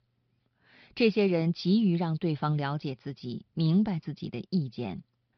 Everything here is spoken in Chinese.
。这些人急于让对方了解自己、明白自己的意见